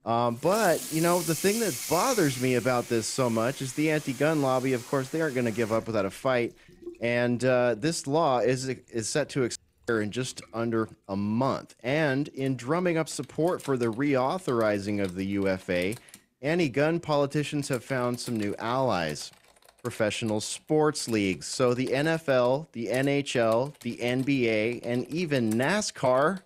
Um, but, you know, the thing that bothers me about this so much is the anti gun lobby. Of course, they aren't going to give up without a fight. And uh, this law is, is set to expire in just under a month. And in drumming up support for the reauthorizing of the UFA, anti gun politicians have found some new allies professional sports leagues. So the NFL, the NHL, the NBA, and even NASCAR.